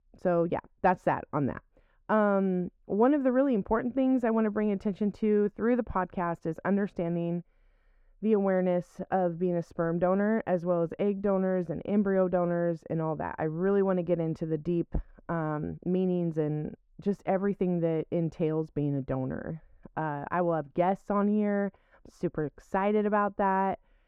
So, yeah, that's that on that. Um, one of the really important things I want to bring attention to through the podcast is understanding the awareness of being a sperm donor, as well as egg donors and embryo donors and all that. I really want to get into the deep um, meanings and just everything that entails being a donor. Uh, i will have guests on here I'm super excited about that